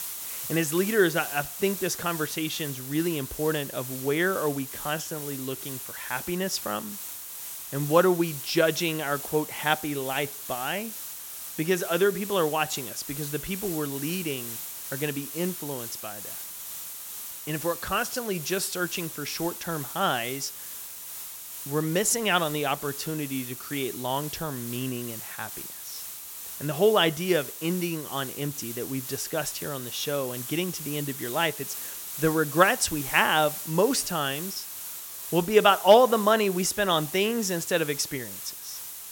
and as leaders i think this conversation is really important of where are we constantly looking for happiness from and what are we judging our quote happy life by because other people are watching us because the people we're leading are going to be influenced by that and if we're constantly just searching for short-term highs we're missing out on the opportunity to create long-term meaning and happiness And the whole idea of ending on empty that we've discussed here on the show and getting to the end of your life, it's the regrets we have most times will be about all the money we spend on things instead of experiences.